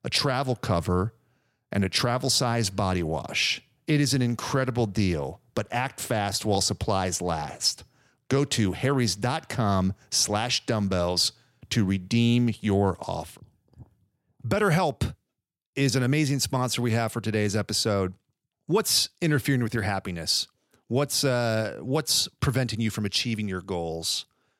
A travel cover and a travel size body wash. It is an incredible deal, but act fast while supplies last. Go to Harry's.com slash dumbbells to redeem your offer. BetterHelp is an amazing sponsor we have for today's episode. What's interfering with your happiness? What's, uh, what's preventing you from achieving your goals?